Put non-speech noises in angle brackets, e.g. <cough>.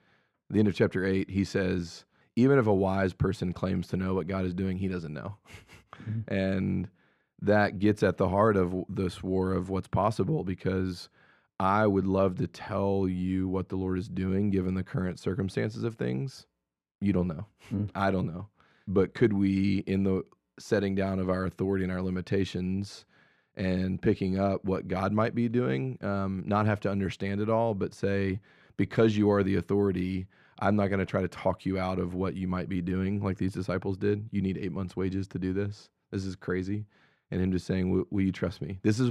the end of chapter eight, he says, even if a wise person claims to know what God is doing, he doesn't know. Mm. <laughs> and that gets at the heart of this war of what's possible because I would love to tell you what the Lord is doing given the current circumstances of things. You don't know. Mm. I don't know but could we in the setting down of our authority and our limitations and picking up what god might be doing um, not have to understand it all but say because you are the authority i'm not going to try to talk you out of what you might be doing like these disciples did you need eight months wages to do this this is crazy and him just saying w- will you trust me this is